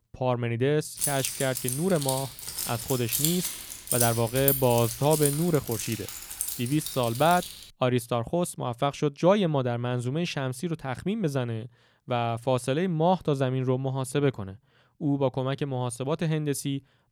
پارمنیدس کشف کرد که نور ماه از خودش نیست و در واقع بازتاب نور خورشیده. دیویست سال بعد آریستارخوس موفق شد جای ما در منظومه شمسی رو تخمین بزنه و فاصله ماه تا زمین رو محاسبه کنه. او با کمک محاسبات هندسی